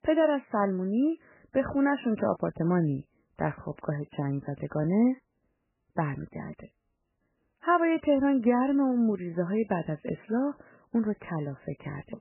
پدر از سلمونی به خونهشون که آپارتمانی در خوابگاه جنگ زدگانه برمیگرده. هوای تهران گرم و موریزه های بعد از اصلاح اون رو کلافه کرده.